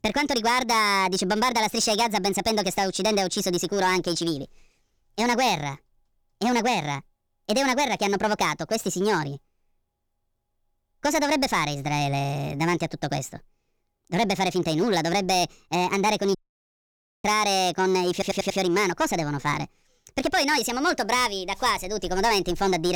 Per quanto riguarda, dice, bombarda la striscia di Gaza ben sapendo che sta uccidendo e ha ucciso di sicuro anche i civili. È una guerra, è una guerra, ed è una guerra che hanno provocato questi signori. Cosa dovrebbe fare Israele davanti a tutto questo? Dovrebbe fare finta di nulla, dovrebbe eh, andare con i entrare con i fiori in mano, cosa devono fare? Perché poi noi siamo molto bravi da qua seduti comodamente in fondo a